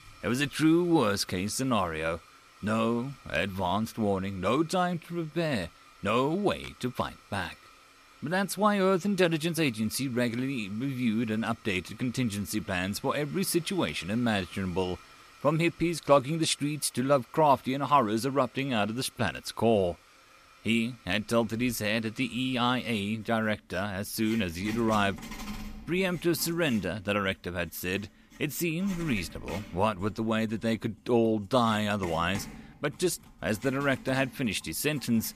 It was a true worst-case scenario. No advanced warning, no time to prepare, no way to fight back. But that's why Earth Intelligence Agency regularly reviewed and updated contingency plans for every situation imaginable. From hippies clogging the streets to Lovecraftian horrors erupting out of the planet's core. He had tilted his head at the EIA director as soon as he had arrived. Preemptive surrender, the director had said. It seemed reasonable, what with the way that they could all die otherwise. But just as the director had finished his sentence,